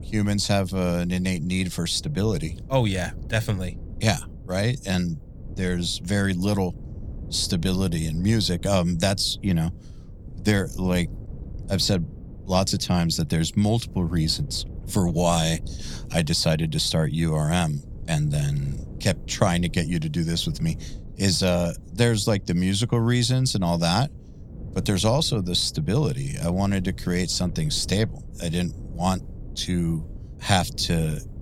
humans have uh, an innate need for stability oh yeah definitely yeah right and there's very little stability in music um that's you know they're like i've said lots of times that there's multiple reasons for why i decided to start u.r.m and then kept trying to get you to do this with me is uh, there's like the musical reasons and all that but there's also the stability i wanted to create something stable i didn't want to have to